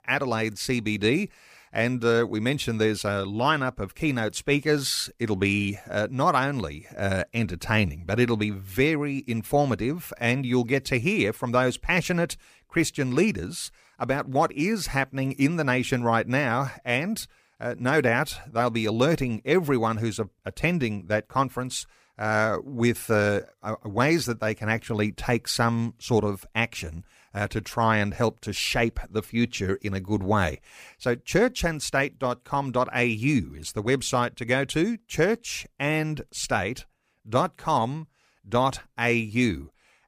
Adelaide CBD and uh, we mentioned there's a lineup of keynote speakers it'll be uh, not only uh, entertaining but it'll be very informative and you'll get to hear from those passionate christian leaders about what is happening in the nation right now and uh, no doubt they'll be alerting everyone who's a- attending that conference uh, with uh, uh, ways that they can actually take some sort of action uh, to try and help to shape the future in a good way. So, churchandstate.com.au is the website to go to, churchandstate.com.au.